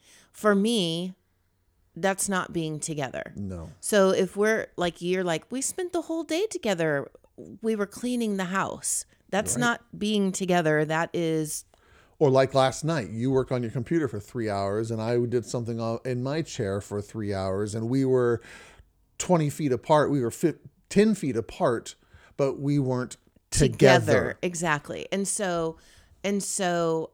for me that's not being together no so if we're like you're like we spent the whole day together we were cleaning the house that's right. not being together that is or like last night, you work on your computer for three hours, and I did something in my chair for three hours, and we were twenty feet apart. We were fi- ten feet apart, but we weren't together, together. exactly. And so, and so,